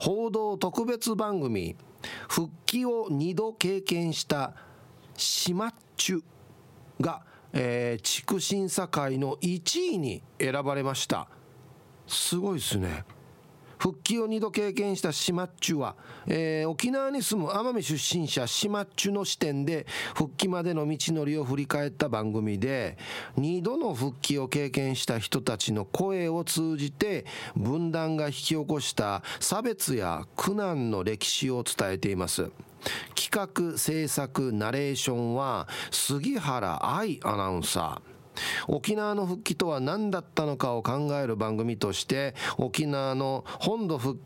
報道特別番組「復帰を2度経験した島中が、えー、地区審査会の1位に選ばれましたすごいですね復帰を二度経験したシマッチュは、えー、沖縄に住む奄美出身者シマッチュの視点で復帰までの道のりを振り返った番組で、二度の復帰を経験した人たちの声を通じて、分断が引き起こした差別や苦難の歴史を伝えています。企画、制作、ナレーションは杉原愛アナウンサー。沖縄の復帰とは何だったのかを考える番組として沖縄の本土復